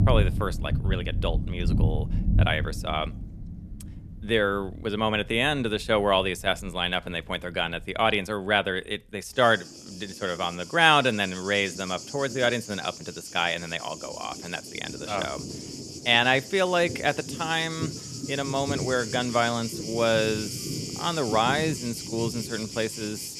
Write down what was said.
probably the first like really adult musical that I ever saw. There was a moment at the end of the show where all the assassins line up and they point their gun at the audience, or rather it they start sort of on the ground and then raise them up towards the audience and then up into the sky and then they all go off. And that's the end of the oh. show. And I feel like at the time, in a moment where gun violence was on the rise in schools in certain places,